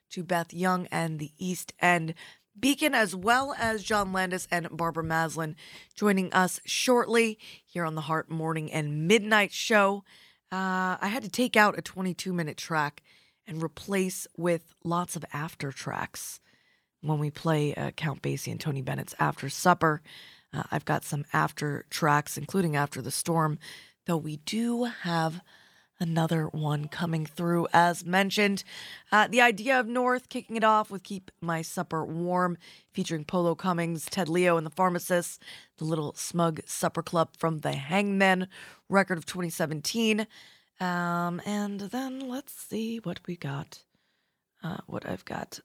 to beth young and the east end beacon as well as john landis and barbara maslin joining us shortly here on the heart morning and midnight show uh, i had to take out a 22 minute track and replace with lots of after tracks when we play uh, count basie and tony bennett's after supper uh, i've got some after tracks including after the storm so we do have another one coming through, as mentioned. Uh, the idea of North kicking it off with "Keep My Supper Warm," featuring Polo Cummings, Ted Leo, and the Pharmacists, the little smug Supper Club from the Hangmen record of 2017, um, and then let's see what we got, uh, what I've got